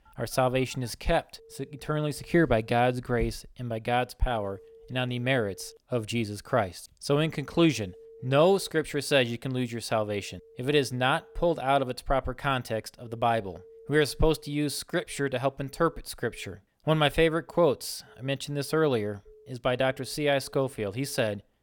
Our salvation is kept eternally secure by God's grace and by God's power and on the merits of Jesus Christ. So, in conclusion, no scripture says you can lose your salvation if it is not pulled out of its proper context of the Bible. We are supposed to use scripture to help interpret scripture. One of my favorite quotes, I mentioned this earlier, is by Dr. C. I. Schofield. He said,